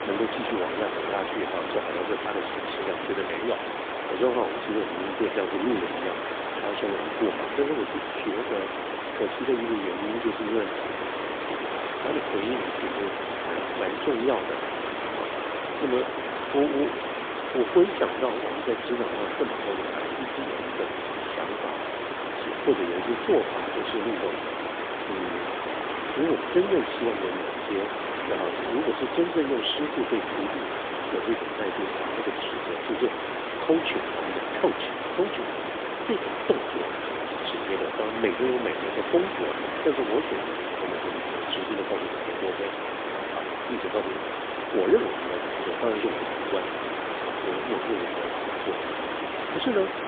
能够继续往下走下去，哈，就好像是他的损失一样，觉得没有。我说哈，其实我们就像是路人一样擦身而过嘛。但是我是觉得可惜的一个原因，就是因为他的回应其实蛮蛮重要的啊、哦。那么我我我回想到我们在职场上这么多年来，一直有一个想法啊。或者有一些做法，就是那种，嗯，如果我们真正希望有某一些，然后如果是真正用师傅对徒弟的这种态度的话，那个指责就是 coaching 哈，我们讲 coach coaching 的这个动作可能是直接的。当然，每个人有每个人的风格，但是我选择的一个风格就是非常直接的告诉你哪边不 OK 啊，并且告诉你我认为应该怎么做。当然是我的主观啊，这个我认为应该怎么做。可是呢